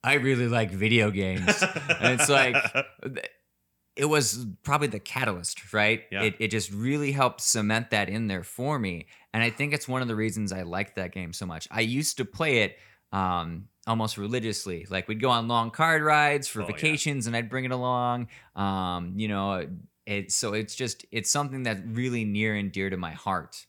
I really like video games. And it's like, it was probably the catalyst, right? Yeah. It, it just really helped cement that in there for me. And I think it's one of the reasons I like that game so much. I used to play it um, almost religiously. Like we'd go on long card rides for oh, vacations yeah. and I'd bring it along. Um, you know, it, so it's just, it's something that's really near and dear to my heart